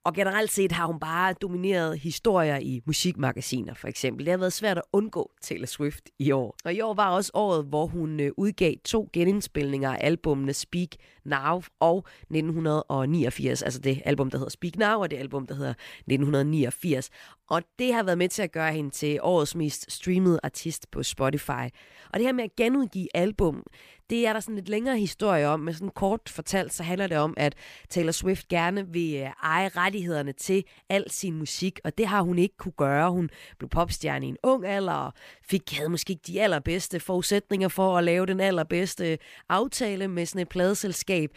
og generelt set har hun bare domineret historier i musikmagasiner for eksempel. Det har været svært at undgå Taylor Swift i år. Og i år var også året, hvor hun udgav to genindspilninger af albumene Speak Now og 1989. Altså det album, der hedder Speak Now og det album, der hedder 1989. Og det har været med til at gøre hende til årets mest streamede artist på Spotify. Og det her med at genudgive album. Det er der sådan lidt længere historie om, men sådan kort fortalt, så handler det om, at Taylor Swift gerne vil eje rettighederne til al sin musik, og det har hun ikke kunne gøre. Hun blev popstjerne i en ung alder og fik ja, måske ikke de allerbedste forudsætninger for at lave den allerbedste aftale med sådan et pladeselskab.